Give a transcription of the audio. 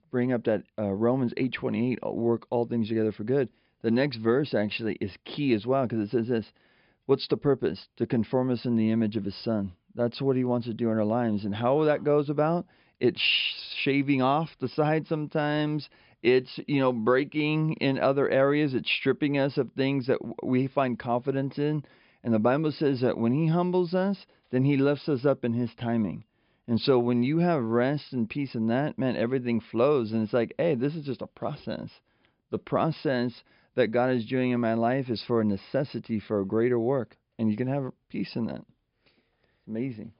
bring up that uh, Romans eight twenty eight. Work all things together for good. The next verse actually is key as well because it says this What's the purpose? To conform us in the image of his son. That's what he wants to do in our lives. And how that goes about? It's shaving off the side sometimes. It's you know breaking in other areas. It's stripping us of things that we find confidence in. And the Bible says that when he humbles us, then he lifts us up in his timing. And so when you have rest and peace in that, man, everything flows. And it's like, hey, this is just a process. The process that God is doing in my life is for a necessity for a greater work. And you can have peace in that. Amazing.